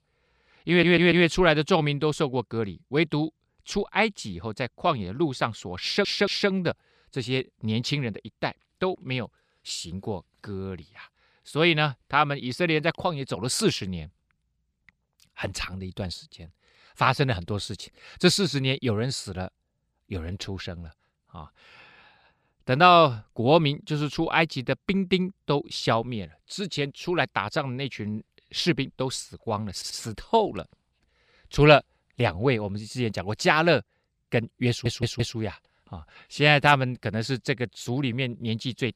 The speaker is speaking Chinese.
，因为出来的众民都受过割礼，唯独出埃及以后在旷野的路上所生的这些年轻人的一代都没有行过割礼啊。所以呢，他们以色列人在旷野走了四十年。很长的一段时间，发生了很多事情。这四十年，有人死了，有人出生了啊。等到国民，就是出埃及的兵丁都消灭了，之前出来打仗的那群士兵都死光了，死透了。除了两位，我们之前讲过加勒跟约书亚啊，现在他们可能是这个族里面年纪最